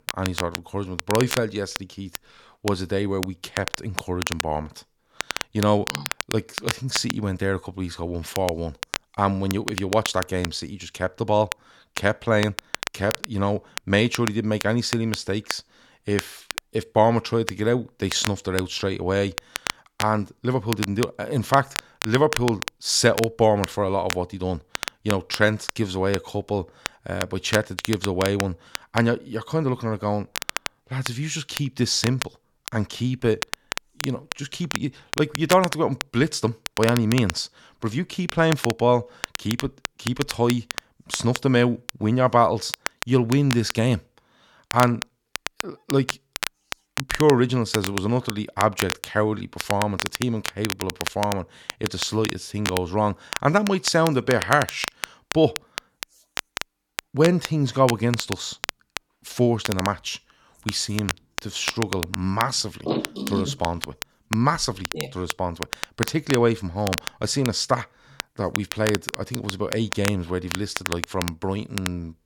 any sort of encouragement. But I felt yesterday Keith was a day where we kept encouraging Barmot. You know, like I think City went there a couple of weeks ago, won 4-1. and when you if you watch that game, City just kept the ball, kept playing, kept you know made sure he didn't make any silly mistakes. If if Bournemouth tried to get out, they snuffed it out straight away, and Liverpool didn't do it. In fact, Liverpool set up Bournemouth for a lot of what he done. You know, Trent gives away a couple, uh, but it gives away one, and you're, you're kind of looking at it going, lads, if you just keep this simple and keep it, you know, just keep it you, like you don't have to go and blitz them by any means. But if you keep playing football, keep it, keep it tight, snuff them out, win your battles, you'll win this game, and like. Pure original says it was an utterly abject, cowardly performance. A team incapable of performing if the slightest thing goes wrong, and that might sound a bit harsh, but when things go against us, forced in a match, we seem to struggle massively to respond to it. Massively yeah. to respond to it, particularly away from home. I've seen a stat that we've played. I think it was about eight games where they've listed like from Brighton,